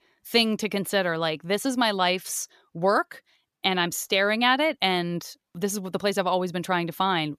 thing to consider like this is my life's work and I'm staring at it and this is what the place I've always been trying to find.